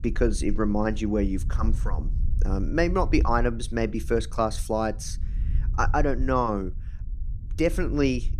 because it reminds you where you've come from. Um, may not be items, maybe first class flights. I, I don't know. Definitely